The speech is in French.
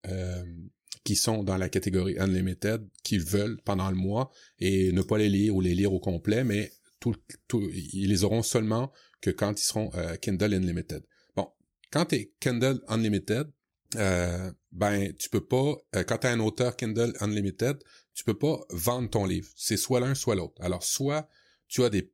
qui sont dans la catégorie Unlimited qu'ils veulent pendant le mois et ne pas les lire ou les lire au complet. Mais tout, tout, ils les auront seulement que quand ils seront euh, Kindle Unlimited. Bon, quand tu Kindle Unlimited, euh, ben tu peux pas euh, quand as un auteur Kindle Unlimited tu peux pas vendre ton livre c'est soit l'un soit l'autre alors soit tu as des